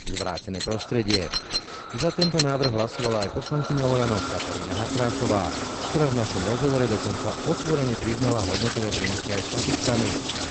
zvrátené prostredie. Za tento návrh hlasovala aj poslankyňa Oľano Katarína Hatráková, ktorá v našom rozhovore dokonca otvorene priznala hodnotové preniky aj s fašistami.